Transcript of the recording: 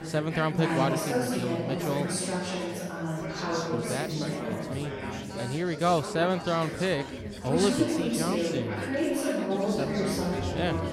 Seventh-round pick, wide receiver Dylan Mitchell. Who's that? Beats me. And here we go. Seventh-round pick, Olabisi Johnson. He was the seventh-rounder? Yeah.